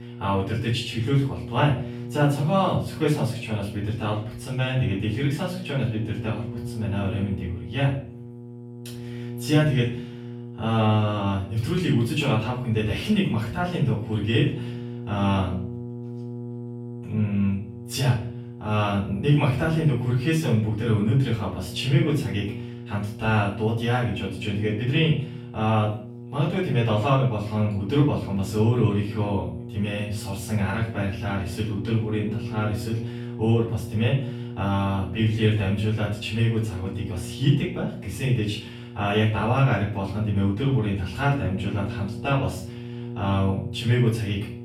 аа өдөрдөж чиглүүлөх бол тухай. За цогоо сүхвэ сонсогч манас бидэртээ олбгдсан байна. Тэгээд дэлгэрэг сонсогчонаас бидэртээ холбгдсан байна. Орой минь дэг үргэе. Зя тэгээд аа нэвтрүүлгийг үзэж байгаа та бүхэндээ дахин нэг магтаалын дөг хүргээд А. Мм тэр аа нэг Магдалиныд хүрэхээс өн бүдэрэг өнөөдрийнхаа бас чимегүү цагийг хамтдаа дуудъя гэж бодж байна. Тэгээд бидрийн аа магадгүй тийм ээ 7 хоног болгоон өдрө болгоон бас өөр өөрийнхөө тийм ээ сорсон арга байлаар эсвэл өдр бүрийн талаар эсвэл өөр бас тийм ээ аа библиёрт амжилуулаад чимегүү цагуудыг бас хийдэг байх гэсэн идэж аа яг даваа гараг болгоон тийм ээ өдр бүрийн талаар амжилуулаад хамтдаа бас аа чимегүү цагийг